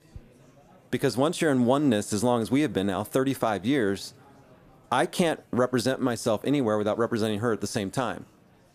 Because once you're in oneness, as long as we have been now, 35 years, I can't represent myself anywhere without representing her at the same time.